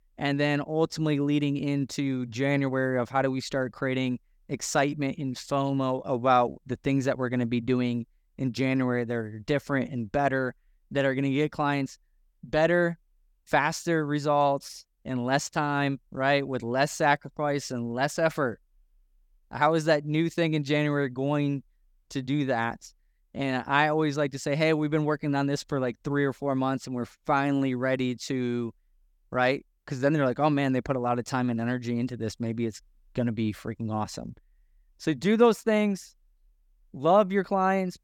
And then ultimately leading into January of how do we start creating excitement and FOMO about the things that we're going to be doing in January that are different and better that are going to get clients better, faster results in less time, right? With less sacrifice and less effort. How is that new thing in January going to do that? And I always like to say, hey, we've been working on this for like three or four months, and we're finally ready to, right? Because then they're like, oh man, they put a lot of time and energy into this. Maybe it's going to be freaking awesome. So do those things. Love your clients,